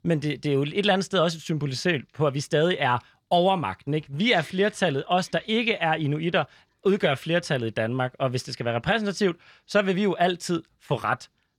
men det, det er jo et eller andet sted også et symbolisk på, at vi stadig er overmagten. Vi er flertallet, os der ikke er inuitter, udgør flertallet i Danmark, og hvis det skal være repræsentativt, så vil vi jo altid få ret.